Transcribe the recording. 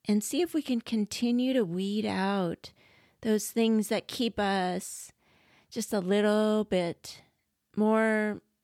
and see if we can continue to weed out those things that keep us just a little bit more